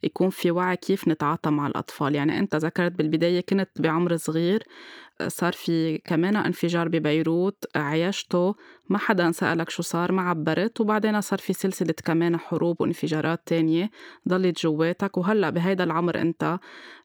يكون في وعي كيف نتعاطى مع الأطفال، يعني أنت ذكرت بالبداية كنت بعمر صغير صار في كمان انفجار ببيروت، عيشته ما حدا سألك شو صار، ما عبرت وبعدين صار في سلسلة كمان حروب وانفجارات تانية ضلت جواتك وهلا بهيدا العمر أنت